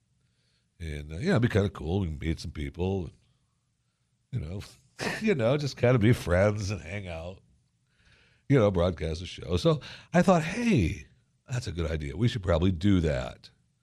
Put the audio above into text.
and, and uh, yeah, it'd be kind of cool. We can meet some people, and, you know, you know, just kind of be friends and hang out. You know, broadcast a show. So I thought, hey, that's a good idea. We should probably do that.